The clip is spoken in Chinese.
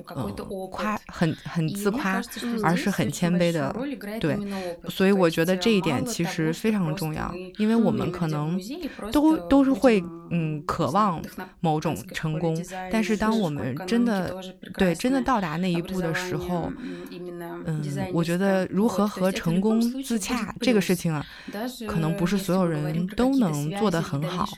呃、夸很很自夸，而是很谦卑的、嗯。对，所以我觉得这一点其实非常重要，因为我们可能都、嗯、都是会嗯渴望某种成功，但是当我们真的对真的到达那一步的时候，嗯，我觉得如何和成功自洽这个事情啊。可能不是所有人都能做得很好